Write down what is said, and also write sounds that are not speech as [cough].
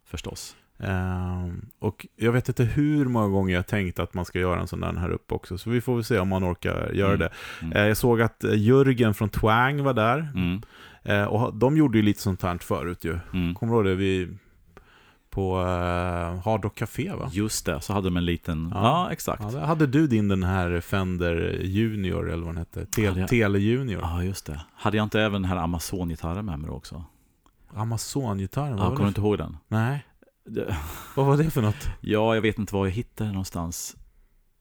förstås. Uh, och jag vet inte hur många gånger jag tänkt att man ska göra en sån där här upp också. Så vi får väl se om man orkar göra mm, det. Mm. Uh, jag såg att Jürgen från Twang var där. Mm. Uh, och de gjorde ju lite sånt här förut ju. Mm. Kommer du ihåg det? Vi på uh, Hard Rock Café va? Just det, så hade de en liten... Ja, ja exakt. Ja, hade du din den här Fender Junior, eller vad den hette. Tele Junior. Ja, just det. Hade jag inte även den här Amazon-gitarren med mig också? Amazon-gitarren? Ja, kommer inte ihåg den? Nej. [laughs] vad var det för något? Ja, jag vet inte vad jag hittade någonstans.